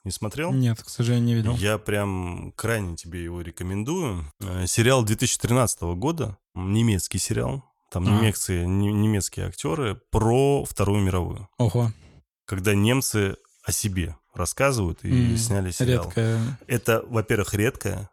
Не смотрел? Нет, к сожалению, не видел. Я прям крайне тебе его рекомендую. Сериал 2013 года, немецкий сериал, там немецкие, немецкие актеры про Вторую мировую. Ого. Когда немцы о себе рассказывают, и mm-hmm. сняли сериал. Редко. Это, во-первых, редкое,